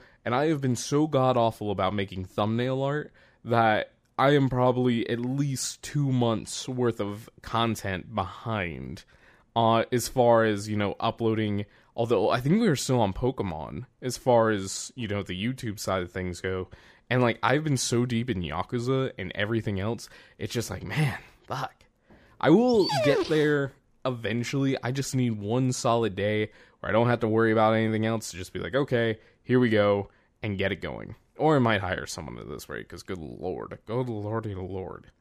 and i have been so god-awful about making thumbnail art that i am probably at least two months' worth of content behind uh, as far as, you know, uploading, although i think we are still on pokemon as far as, you know, the youtube side of things go. and like, i've been so deep in yakuza and everything else, it's just like, man, fuck. i will get there. Eventually, I just need one solid day where I don't have to worry about anything else to so just be like, okay, here we go and get it going. Or I might hire someone at this rate because, good lord, good lordy lord.